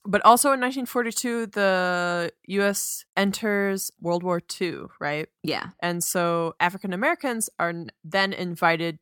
but also in 1942, the U.S. enters World War II, right? Yeah. And so African Americans are then invited